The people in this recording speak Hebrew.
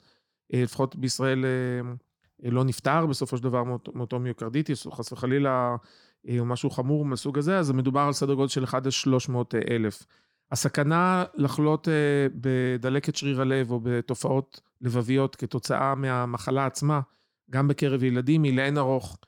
לפחות בישראל, לא נפטר בסופו של דבר מאותו מיוקרדיטיס, או חס וחלילה, או משהו חמור מסוג הזה, אז מדובר על סדר גודל של 1 ל-300 אלף. הסכנה לחלות בדלקת שריר הלב או בתופעות לבביות כתוצאה מהמחלה עצמה, גם בקרב ילדים, היא לאין ארוך